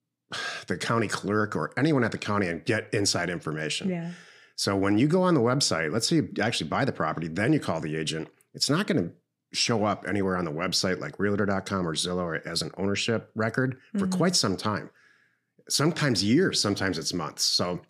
the county clerk or anyone at the county and get inside information yeah. so when you go on the website let's say you actually buy the property then you call the agent it's not going to show up anywhere on the website like realtor.com or zillow as an ownership record for mm-hmm. quite some time Sometimes years, sometimes it's months. So